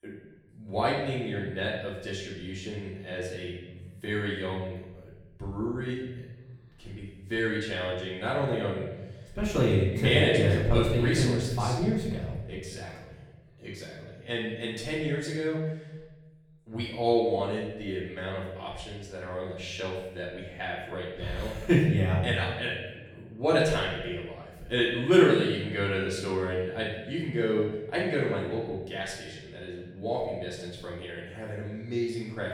widening your net of distribution as a very young brewery can be very challenging not only on especially today, management, as opposed but to resources. Even five years ago exactly exactly and and ten years ago we all wanted the amount of options that are on the shelf that we have right now. yeah, and, I, and what a time to be alive! It, literally, you can go to the store, and I, you can go. I can go to my local gas station that is walking distance from here and have an amazing